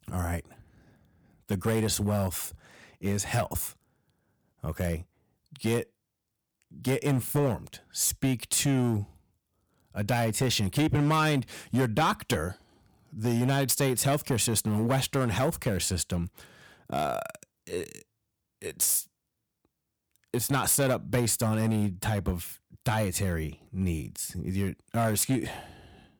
all right the greatest wealth is health okay get get informed speak to a dietitian keep in mind your doctor the united states healthcare system a western healthcare system uh it, it's it's not set up based on any type of dietary needs your me.